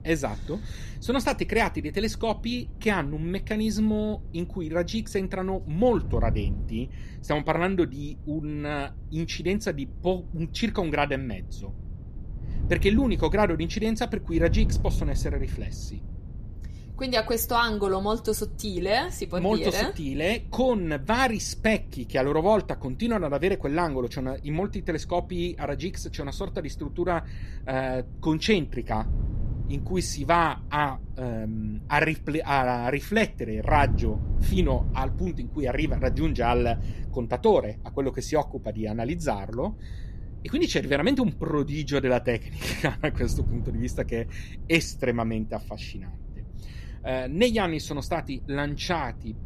Esatto, sono stati creati dei telescopi che hanno un meccanismo in cui i raggi X entrano molto radenti. Stiamo parlando di un'incidenza di po- un, circa un grado e mezzo. Perché è l'unico grado di incidenza per cui i raggi X possono essere riflessi. Quindi, a questo angolo molto sottile, si può molto dire molto sottile, con vari specchi che a loro volta continuano ad avere quell'angolo. C'è una, in molti telescopi a raggi X c'è una sorta di struttura eh, concentrica. In cui si va a, um, a, riple- a riflettere il raggio fino al punto in cui arriva, raggiunge al contatore, a quello che si occupa di analizzarlo. E quindi c'è veramente un prodigio della tecnica da questo punto di vista, che è estremamente affascinante. Uh, negli anni sono stati lanciati